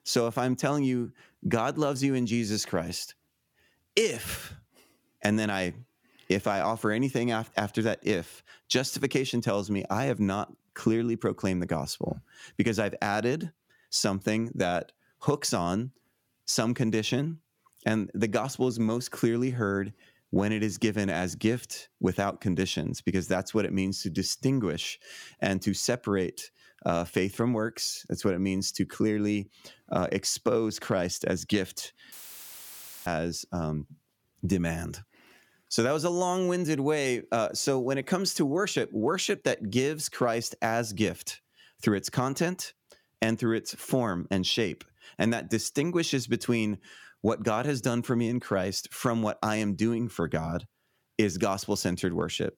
so if i'm telling you god loves you in jesus christ if and then i if i offer anything af- after that if justification tells me i have not clearly proclaimed the gospel because i've added something that hooks on some condition and the gospel is most clearly heard when it is given as gift without conditions because that's what it means to distinguish and to separate uh, faith from works that's what it means to clearly uh, expose christ as gift as um, demand so that was a long-winded way uh, so when it comes to worship worship that gives christ as gift through its content and through its form and shape and that distinguishes between what god has done for me in christ from what i am doing for god is gospel-centered worship